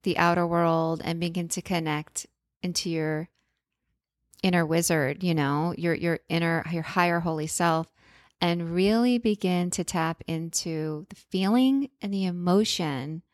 the outer world and begin to connect into your. Inner wizard, you know, your your inner, your higher holy self, and really begin to tap into the feeling and the emotion